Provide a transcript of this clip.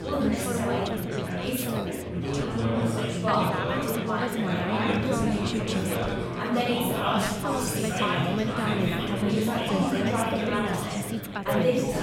informuje časopis Nature Medicine. A k záveru si povedzme najaktuálnejšie čísla. Na celom svete je momentálne nakazených cez 213 tisíc pacientov.